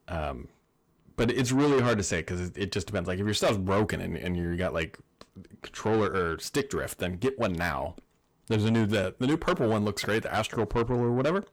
Um, but it's really hard to say because it, it just depends. Like, if your stuff's broken and, and you got like controller or stick drift, then get one now. There's a new the, the new purple one looks great, the astral purple or whatever.